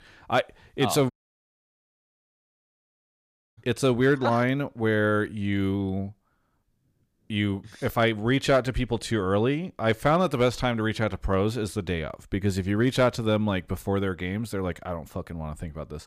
i it's oh, a yeah. it's a weird line where you you, if I reach out to people too early, I found that the best time to reach out to pros is the day of. Because if you reach out to them like before their games, they're like, I don't fucking want to think about this,